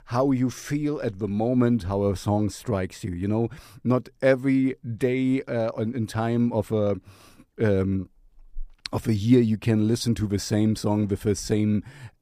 how you feel at the moment how a song strikes you. You know, not every day uh, in, in time of a um, of a year you can listen to the same song with the same